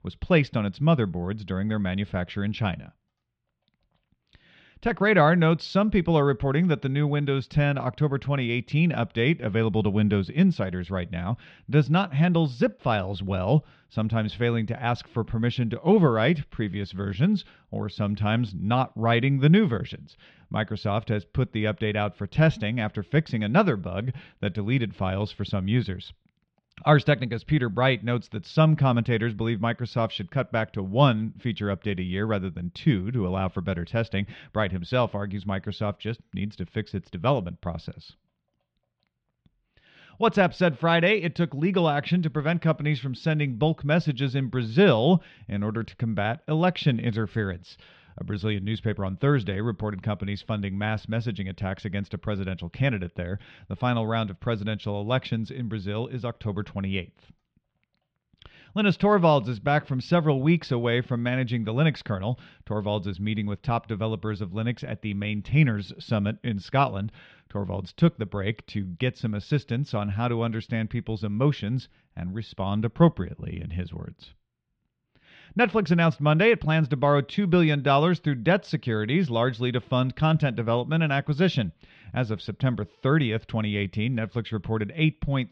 was placed on its motherboards during their manufacture in China. TechRadar notes some people are reporting that the new Windows 10 October 2018 update, available to Windows Insiders right now, does not handle zip files well, sometimes failing to ask for permission to overwrite previous versions, or sometimes not writing the new versions. Microsoft has put the update out for testing after fixing another bug that deleted files for some users. Ars Technica's Peter Bright notes that some commentators believe Microsoft should cut back to one feature update a year rather than two to allow for better testing. Bright himself argues Microsoft just needs to fix its development process. WhatsApp said Friday it took legal action to prevent companies from sending bulk messages in Brazil in order to combat election interference. A Brazilian newspaper on Thursday reported companies funding mass messaging attacks against a presidential candidate there. The final round of presidential elections in Brazil is October 28th. Linus Torvalds is back from several weeks away from managing the Linux kernel. Torvalds is meeting with top developers of Linux at the Maintainers Summit in Scotland. Torvalds took the break to get some assistance on how to understand people's emotions and respond appropriately, in his words. Netflix announced Monday it plans to borrow two billion dollars through debt securities, largely to fund content development and acquisition. As of September 30, 2018, Netflix reported